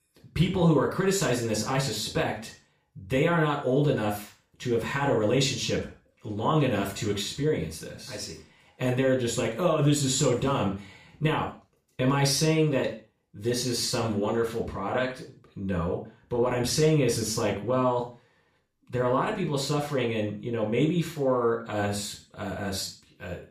People who are criticizing this, I suspect they are not old enough to have had a relationship long enough to experience this I see, and they're just like, "Oh, this is so dumb now, am I saying that this is some wonderful product? No, but what i 'm saying is it's like, well, there are a lot of people suffering, and you know maybe for us